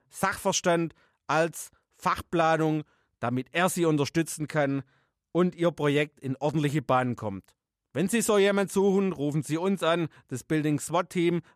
Sachverstand als Fachplanung, damit er Sie unterstützen kann und Ihr Projekt in ordentliche Bahnen kommt. Wenn Sie so jemanden suchen, rufen Sie uns an, das Building SWAT Team